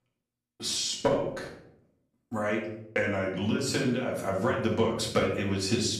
right, and I listened. I've I've read the books, but it was his